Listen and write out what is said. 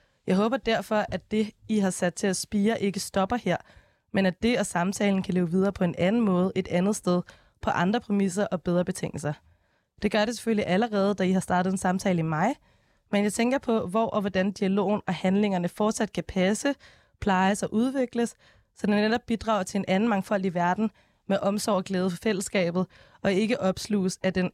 Jeg håber derfor, at det, I har sat til at spire, ikke stopper her men at det og samtalen kan leve videre på en anden måde et andet sted, på andre præmisser og bedre betingelser. Det gør det selvfølgelig allerede, da I har startet en samtale i mig. men jeg tænker på, hvor og hvordan dialogen og handlingerne fortsat kan passe, plejes og udvikles, så den netop bidrager til en anden mangfoldig verden med omsorg og glæde for fællesskabet og ikke opsluges af den